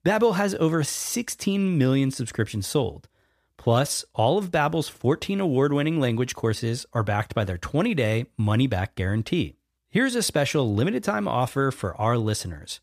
Babel has over 16 million subscriptions sold. Plus, all of Babel's 14 award-winning language courses are backed by their 20-day money-back guarantee. Here's a special limited-time offer for our listeners.